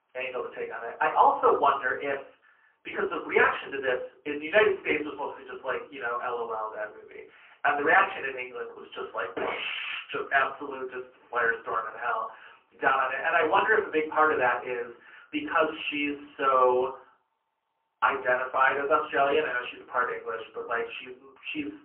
angle to take on it i also wonder if because the reaction to this in the united states was mostly just like you know lol bad movie and the reaction in england was just like just absolute just firestorm and hell down on it and i wonder if a big part of that is because she's so identified as australian i know she's part english but like she's she's